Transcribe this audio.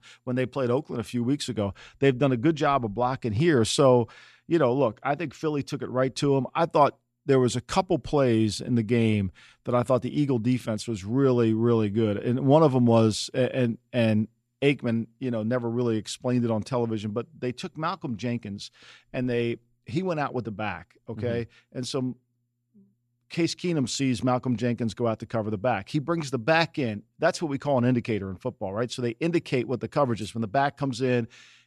when they played oakland a few weeks ago they've done a good job of blocking here so you know look i think philly took it right to them i thought there was a couple plays in the game that i thought the eagle defense was really really good and one of them was and and aikman you know never really explained it on television but they took malcolm jenkins and they he went out with the back okay mm-hmm. and so Case Keenum sees Malcolm Jenkins go out to cover the back. He brings the back in. That's what we call an indicator in football, right? So they indicate what the coverage is. When the back comes in,